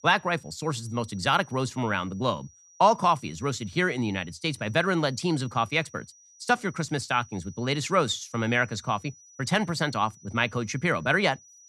Black Rifle sources the most exotic roasts from around the globe. All coffee is roasted here in the United States by veteran led teams of coffee experts. Stuff your Christmas stockings with the latest roasts from America's coffee for 10% off with my code Shapiro. Better yet,